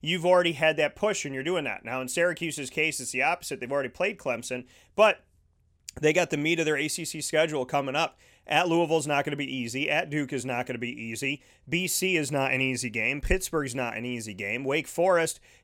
you've already had that push and you're doing that. Now, in Syracuse's case, it's the opposite. They've already played Clemson, but they got the meat of their ACC schedule coming up at louisville is not going to be easy at duke is not going to be easy bc is not an easy game pittsburgh's not an easy game wake forest